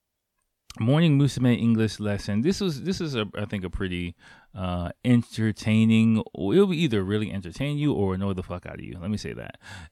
morning Musume English lesson. This was this is a I think a pretty uh entertaining it will either really entertain you or know the fuck out of you let me say that